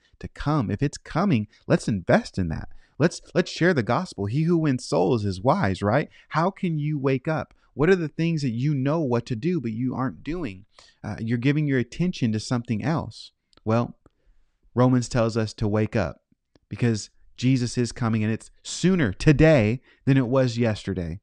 to come if it's coming let's invest in that let's let's share the gospel he who wins souls is wise right how can you wake up what are the things that you know what to do but you aren't doing uh, you're giving your attention to something else well romans tells us to wake up because Jesus is coming and it's sooner today than it was yesterday.